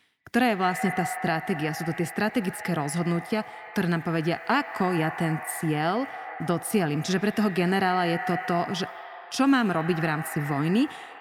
ktorá je vlastne tá stratégia. Sú to tie strategické rozhodnutia, ktoré nám povedia, ako ja ten cieľ docielim. Čiže pre toho generála je to to, že čo mám robiť v rámci vojny,